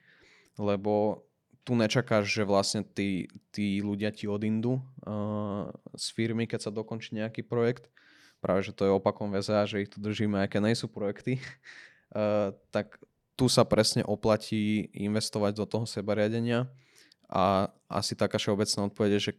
lebo tu nečakáš, že vlastne tí, tí ľudia ti odindú uh, z firmy, keď sa dokončí nejaký projekt. Práve, že to je opakom väza, že ich tu držíme, aké nejsú projekty. Uh, tak tu sa presne oplatí investovať do toho sebariadenia a asi taká všeobecná odpovede, že